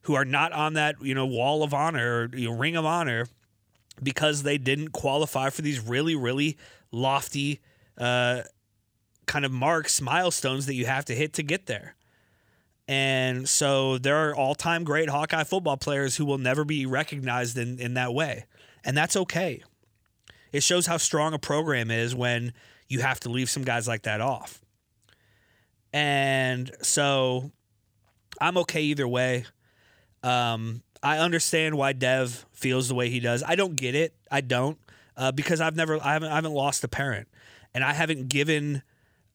who are not on that you know wall of honor or you know, ring of honor because they didn't qualify for these really, really lofty uh, kind of marks, milestones that you have to hit to get there. And so there are all time great Hawkeye football players who will never be recognized in in that way. And that's okay. It shows how strong a program is when you have to leave some guys like that off. And so I'm okay either way. Um, I understand why Dev feels the way he does. I don't get it. I don't uh, because I've never, I I haven't lost a parent and I haven't given.